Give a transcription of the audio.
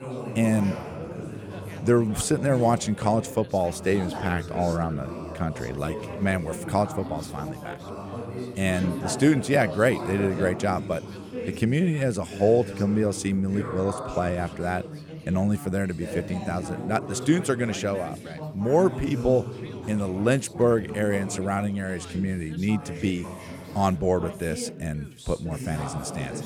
and they're sitting there watching college football stadiums packed all around the. Country, like man, we're college football is finally back, and the students, yeah, great, they did a yeah. great job. But the community as a whole to come be able to see Malik Willis play after that, and only for there to be fifteen thousand, not the students are going to show up. Right, more people in the Lynchburg area and surrounding areas community need to be on board with this and put more fannies in the stands.